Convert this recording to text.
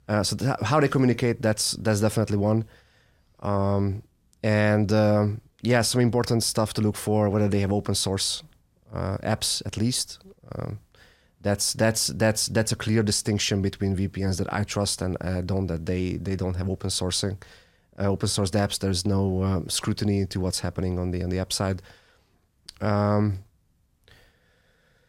Uh, so th- how they communicate that's that's definitely one um and um uh, yeah some important stuff to look for whether they have open source uh apps at least um that's that's that's that's a clear distinction between vpns that I trust and uh, don't that they they don't have open sourcing uh, open source apps there's no uh, scrutiny to what's happening on the on the upside um